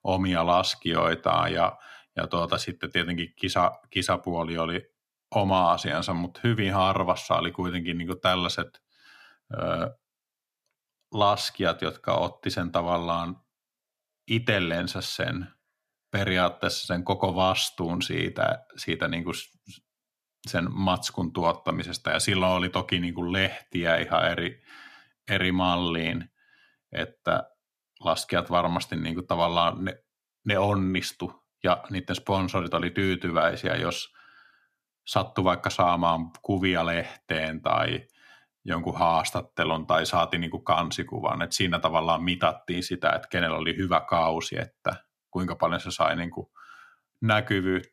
omia laskijoitaan ja, ja tuota sitten tietenkin kisa, kisapuoli oli oma asiansa, mutta hyvin harvassa oli kuitenkin niin tällaiset ö, laskijat, jotka otti sen tavallaan itsellensä sen periaatteessa sen koko vastuun siitä, siitä niin sen matskun tuottamisesta ja silloin oli toki niin kuin lehtiä ihan eri, eri malliin, että laskijat varmasti niin kuin tavallaan ne, ne onnistu ja niiden sponsorit oli tyytyväisiä, jos sattui vaikka saamaan kuvia lehteen tai jonkun haastattelun tai saatiin niin kansikuvan, että siinä tavallaan mitattiin sitä, että kenellä oli hyvä kausi, että kuinka paljon se sai niin kuin